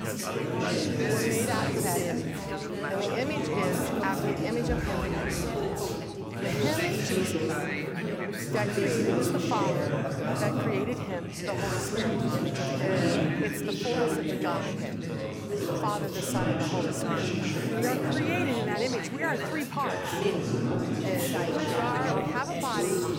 We're made after that image. And the image is after the image of him that created him. The him is Jesus. The, that created is the Father that created him, the Holy Spirit, the image of him. It's the fullness of the Godhead. The Father, the Son, and the Holy Spirit. We are created in that image. We are three parts. We are, we have a body.